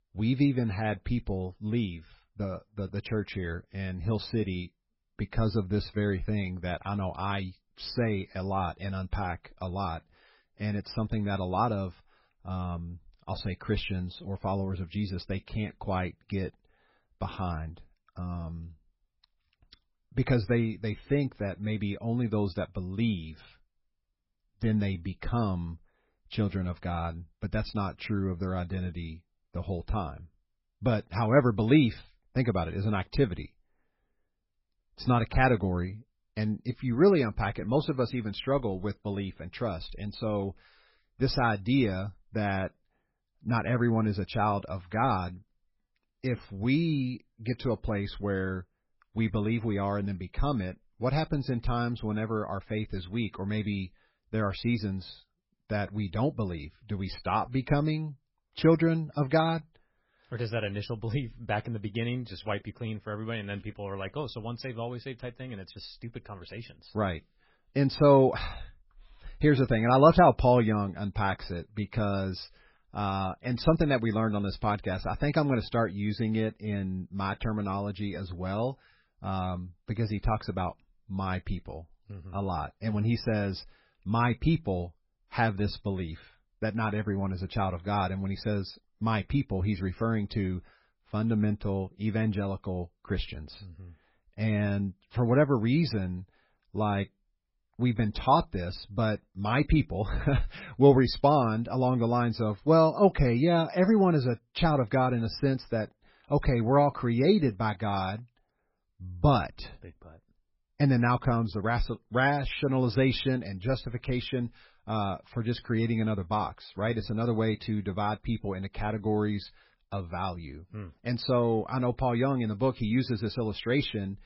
we've even had people leave. The, the church here in Hill City, because of this very thing that I know I say a lot and unpack a lot. And it's something that a lot of, um, I'll say, Christians or followers of Jesus, they can't quite get behind um, because they, they think that maybe only those that believe then they become children of God. But that's not true of their identity the whole time. But however, belief. Think about it, it's an activity. It's not a category. And if you really unpack it, most of us even struggle with belief and trust. And so, this idea that not everyone is a child of God, if we get to a place where we believe we are and then become it, what happens in times whenever our faith is weak, or maybe there are seasons that we don't believe? Do we stop becoming children of God? Or does that initial belief back in the beginning just wipe you clean for everybody? And then people are like, oh, so one saved, always saved type thing. And it's just stupid conversations. Right. And so here's the thing. And I loved how Paul Young unpacks it because, uh, and something that we learned on this podcast, I think I'm going to start using it in my terminology as well um, because he talks about my people mm-hmm. a lot. And when he says, my people have this belief that not everyone is a child of God. And when he says, my people he's referring to fundamental evangelical christians mm-hmm. and for whatever reason like we've been taught this but my people will respond along the lines of well okay yeah everyone is a child of god in a sense that okay we're all created by god but, Big but. and then now comes the ras- rationalization and justification uh, for just creating another box right it's another way to divide people into categories of value mm. and so i know paul young in the book he uses this illustration